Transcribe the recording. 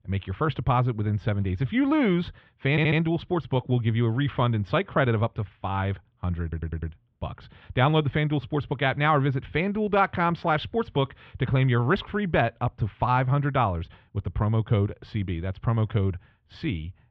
and make your first deposit within 7 days if you lose FanDuel Sportsbook will give you a refund and site credit of up to 500 Download the FanDuel Sportsbook app now or visit FanDuel.com Sportsbook to claim your risk-free bet up to $500 with the promo code CB. That's promo code